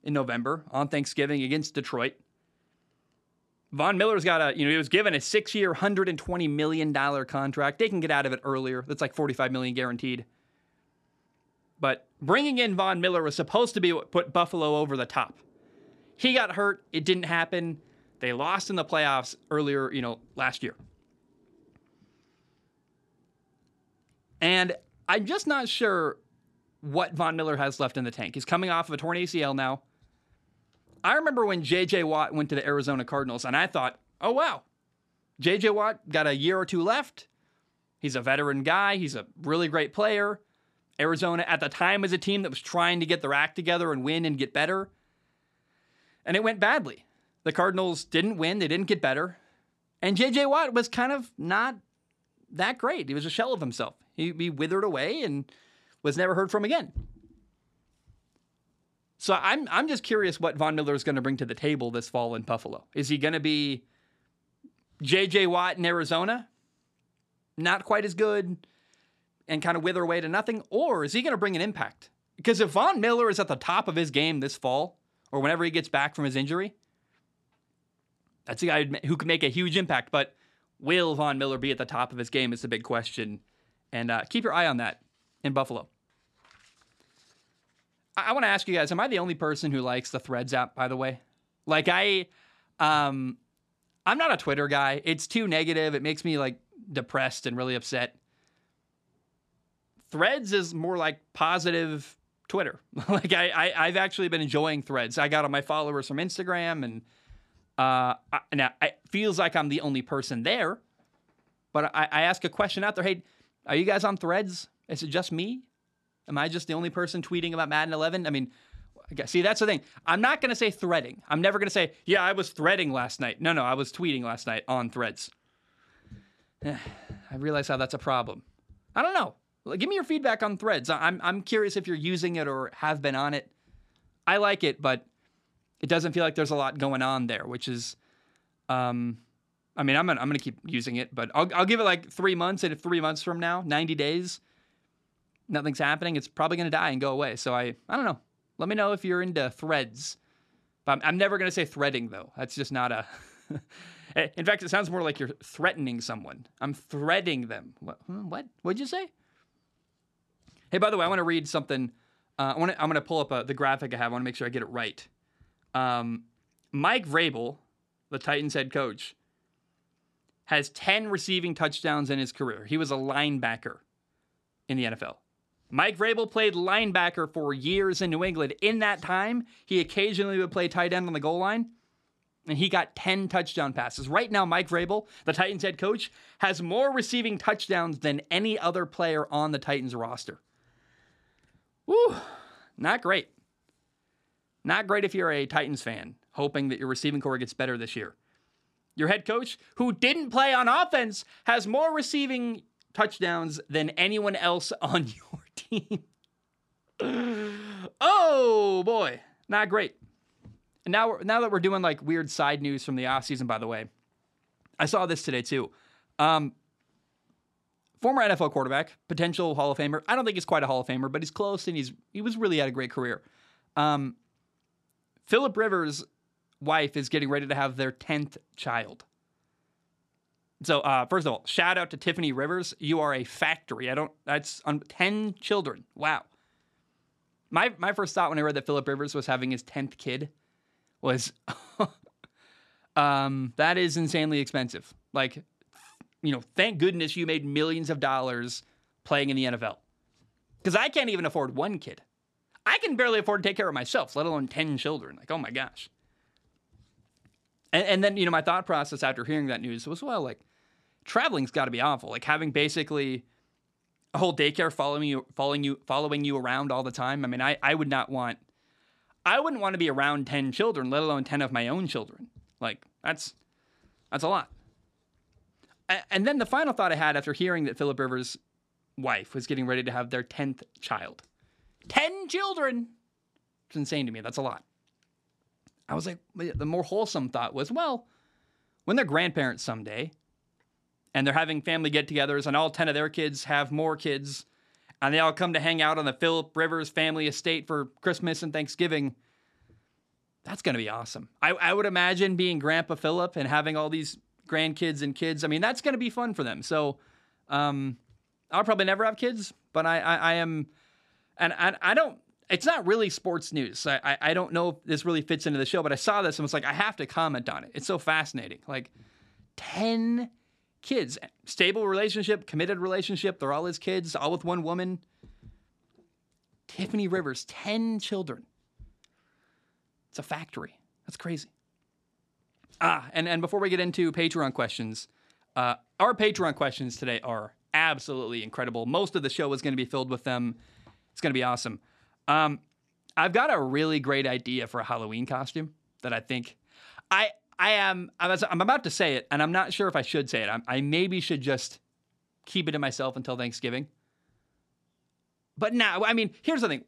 in November on Thanksgiving against Detroit. Von Miller's got a—you know—he was given a six-year, 120 million dollar contract. They can get out of it earlier. That's like 45 million guaranteed. But bringing in Von Miller was supposed to be what put Buffalo over the top. He got hurt. It didn't happen. They lost in the playoffs earlier, you know, last year. And I'm just not sure what Von Miller has left in the tank. He's coming off of a torn ACL now. I remember when J.J. Watt went to the Arizona Cardinals, and I thought, oh, wow, J.J. Watt got a year or two left. He's a veteran guy, he's a really great player. Arizona, at the time, was a team that was trying to get their act together and win and get better. And it went badly. The Cardinals didn't win. They didn't get better. And J.J. Watt was kind of not that great. He was a shell of himself. He, he withered away and was never heard from again. So I'm, I'm just curious what Von Miller is going to bring to the table this fall in Buffalo. Is he going to be J.J. Watt in Arizona? Not quite as good and kind of wither away to nothing? Or is he going to bring an impact? Because if Von Miller is at the top of his game this fall or whenever he gets back from his injury, that's a guy who could make a huge impact but will Von miller be at the top of his game is a big question and uh, keep your eye on that in buffalo i, I want to ask you guys am i the only person who likes the threads app by the way like i um, i'm not a twitter guy it's too negative it makes me like depressed and really upset threads is more like positive twitter like I-, I i've actually been enjoying threads i got on my followers from instagram and uh, I, now it feels like I'm the only person there, but I, I ask a question out there. Hey, are you guys on Threads? Is it just me? Am I just the only person tweeting about Madden 11? I mean, I guess, see, that's the thing. I'm not gonna say threading. I'm never gonna say, yeah, I was threading last night. No, no, I was tweeting last night on Threads. Yeah, I realize how that's a problem. I don't know. Like, give me your feedback on Threads. I, I'm I'm curious if you're using it or have been on it. I like it, but it doesn't feel like there's a lot going on there which is um, i mean I'm gonna, I'm gonna keep using it but i'll, I'll give it like three months and if three months from now 90 days nothing's happening it's probably gonna die and go away so i i don't know let me know if you're into threads but i'm, I'm never gonna say threading though that's just not a in fact it sounds more like you're threatening someone i'm threading them what, what? what'd you say hey by the way i wanna read something uh, i wanna i going to pull up a, the graphic i have i wanna make sure i get it right um Mike Rabel, the Titans head coach, has 10 receiving touchdowns in his career. He was a linebacker in the NFL. Mike Rabel played linebacker for years in New England. In that time, he occasionally would play tight end on the goal line, and he got 10 touchdown passes. Right now, Mike Rabel, the Titans head coach, has more receiving touchdowns than any other player on the Titans roster. Whew, not great. Not great if you're a Titans fan, hoping that your receiving core gets better this year. Your head coach, who didn't play on offense, has more receiving touchdowns than anyone else on your team. oh boy, not great. And now now that we're doing like weird side news from the offseason, by the way. I saw this today too. Um former NFL quarterback, potential Hall of Famer. I don't think he's quite a Hall of Famer, but he's close and he's he was really had a great career. Um Philip Rivers' wife is getting ready to have their 10th child. So, uh, first of all, shout out to Tiffany Rivers. You are a factory. I don't, that's on, 10 children. Wow. My, my first thought when I read that Philip Rivers was having his 10th kid was um, that is insanely expensive. Like, you know, thank goodness you made millions of dollars playing in the NFL. Because I can't even afford one kid i can barely afford to take care of myself let alone 10 children like oh my gosh and, and then you know my thought process after hearing that news was well like traveling's got to be awful like having basically a whole daycare following you following you following you around all the time i mean I, I would not want i wouldn't want to be around 10 children let alone 10 of my own children like that's that's a lot and, and then the final thought i had after hearing that philip rivers' wife was getting ready to have their 10th child 10 children. It's insane to me. That's a lot. I was like, the more wholesome thought was well, when they're grandparents someday and they're having family get togethers and all 10 of their kids have more kids and they all come to hang out on the Philip Rivers family estate for Christmas and Thanksgiving, that's going to be awesome. I, I would imagine being Grandpa Philip and having all these grandkids and kids. I mean, that's going to be fun for them. So um, I'll probably never have kids, but I, I, I am. And I, I don't, it's not really sports news. I, I, I don't know if this really fits into the show, but I saw this and was like, I have to comment on it. It's so fascinating. Like 10 kids, stable relationship, committed relationship. They're all his kids, all with one woman. Tiffany Rivers, 10 children. It's a factory. That's crazy. Ah, and, and before we get into Patreon questions, uh, our Patreon questions today are absolutely incredible. Most of the show was going to be filled with them. It's gonna be awesome. Um, I've got a really great idea for a Halloween costume that I think I, I am I was, I'm about to say it and I'm not sure if I should say it. I, I maybe should just keep it to myself until Thanksgiving. But now I mean, here's the thing.